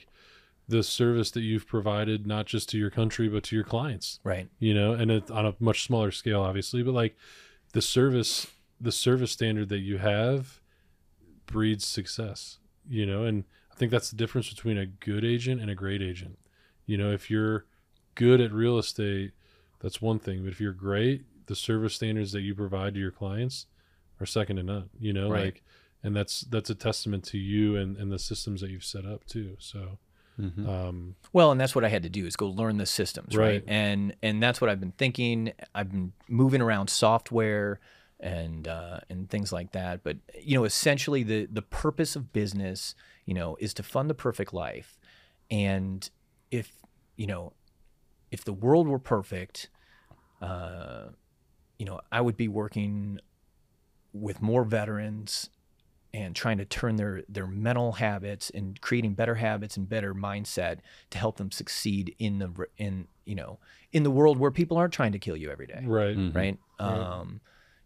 the service that you've provided not just to your country but to your clients right you know and it's on a much smaller scale obviously but like the service the service standard that you have breeds success you know and i think that's the difference between a good agent and a great agent you know if you're good at real estate that's one thing but if you're great the service standards that you provide to your clients are second to none you know right. like and that's that's a testament to you and and the systems that you've set up too so Mm-hmm. Um, well and that's what i had to do is go learn the systems right, right? and and that's what i've been thinking i've been moving around software and uh, and things like that but you know essentially the the purpose of business you know is to fund the perfect life and if you know if the world were perfect uh, you know i would be working with more veterans and trying to turn their their mental habits and creating better habits and better mindset to help them succeed in the in you know in the world where people aren't trying to kill you every day. Right. Mm-hmm. Right? Um, right.